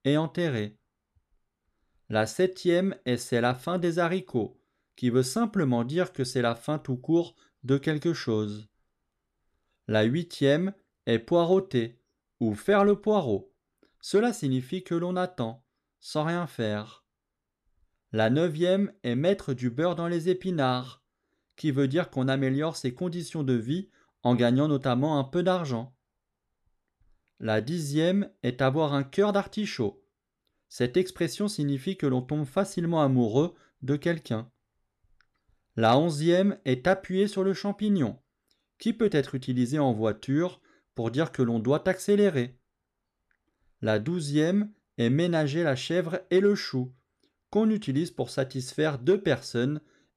et enterrée. La septième est c'est la fin des haricots, qui veut simplement dire que c'est la fin tout court de quelque chose. La huitième est poireauter, ou faire le poireau. Cela signifie que l'on attend, sans rien faire. La neuvième est mettre du beurre dans les épinards, qui veut dire qu'on améliore ses conditions de vie en gagnant notamment un peu d'argent. La dixième est avoir un cœur d'artichaut. Cette expression signifie que l'on tombe facilement amoureux de quelqu'un. La onzième est appuyer sur le champignon, qui peut être utilisé en voiture pour dire que l'on doit accélérer. La douzième est ménager la chèvre et le chou, qu'on utilise pour satisfaire deux personnes